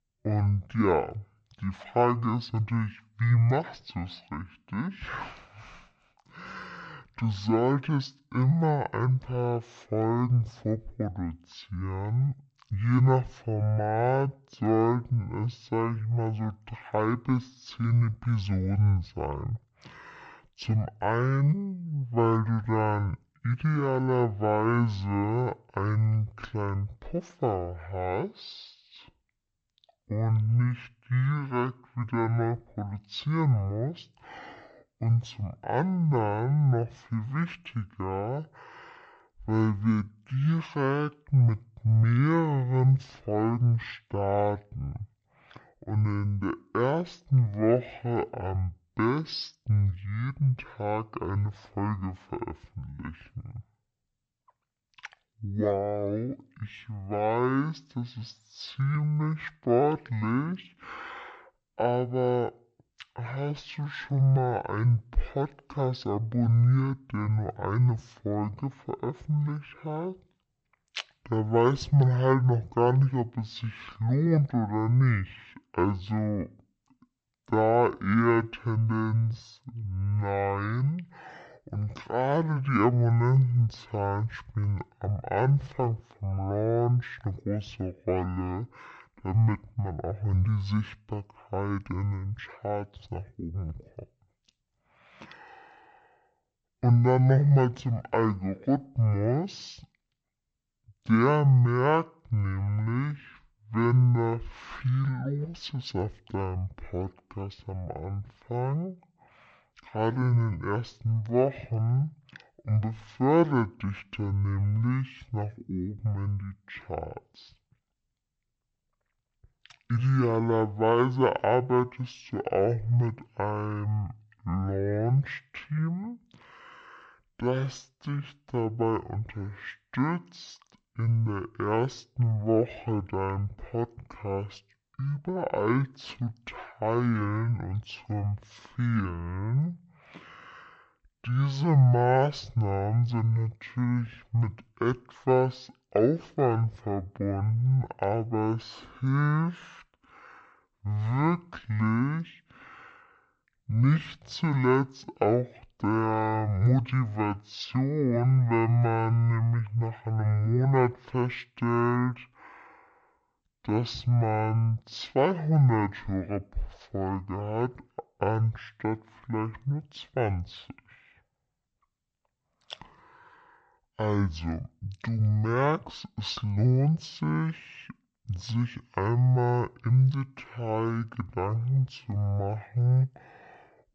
Und ja, die Frage ist natürlich, wie machst du es richtig? Du solltest immer ein paar Folgen vorproduzieren. Je nach Format sollten es, sage ich mal, so drei bis zehn Episoden sein. Zum einen, weil du dann idealerweise einen kleinen Puffer hast und nicht direkt wieder neu produzieren musst. Und zum anderen, noch viel wichtiger, weil wir direkt mit mehreren Folgen starten und in der ersten Woche am besten jeden Tag eine Folge veröffentlichen. Wow, ich weiß, das ist ziemlich sportlich, aber hast du schon mal einen Podcast abonniert, der nur eine Folge veröffentlicht hat? Da weiß man halt noch gar nicht, ob es sich lohnt oder nicht. Also, da eher Tendenz nein und gerade die Abonnentenzahlen spielen am Anfang vom Launch eine große Rolle, damit man auch in die Sichtbarkeit in den Charts nach oben kommt. Und dann noch mal zum Algorithmus der merkt nämlich, wenn da viel los ist auf deinem Podcast am Anfang, gerade in den ersten Wochen, und befördert dich dann nämlich nach oben in die Charts. Idealerweise arbeitest du auch mit einem Launch-Team, das dich dabei unterstützt, in der ersten Woche deinen Podcast überall zu teilen und zu empfehlen. Diese Maßnahmen sind natürlich mit etwas Aufwand verbunden, aber es hilft wirklich. Nicht zuletzt auch der Motivation, wenn man nämlich nach einem Monat feststellt, dass man 200 Hörer pro Folge hat, anstatt vielleicht nur 20. Also, du merkst, es lohnt sich, sich einmal im Detail Gedanken zu machen